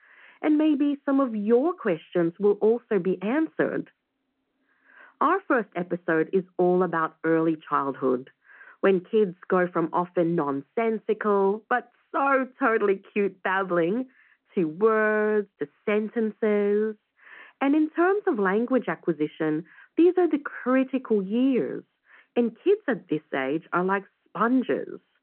and maybe some of your questions will also be answered. Our first episode is all about early childhood, when kids go from often nonsensical, but so totally cute babbling. To words, to sentences. And in terms of language acquisition, these are the critical years. And kids at this age are like sponges.